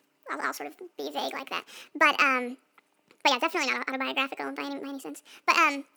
I'll sort of be vague like that, but um, but yeah, definitely not autobiographical by any by any sense. But um,